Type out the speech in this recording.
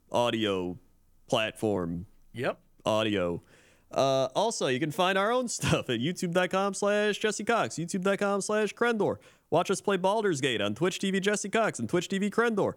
audio platform. Yep. Audio. Uh, also, you can find our own stuff at youtube.com slash Jesse Cox, youtube.com slash Crendor. Watch us play Baldur's Gate on Twitch TV, Jesse Cox, and Twitch TV, Crendor.